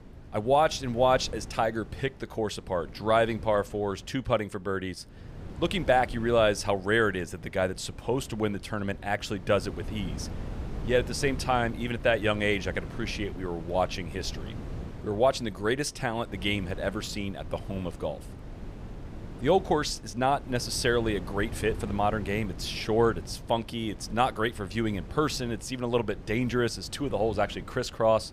I watched and watched as Tiger picked the course apart, driving par fours, two putting for birdies. Looking back, you realize how rare it is that the guy that's supposed to win the tournament actually does it with ease. Yet at the same time, even at that young age, I could appreciate we were watching history. We were watching the greatest talent the game had ever seen at the home of golf. The old course is not necessarily a great fit for the modern game. It's short, it's funky, it's not great for viewing in person, it's even a little bit dangerous as two of the holes actually crisscross.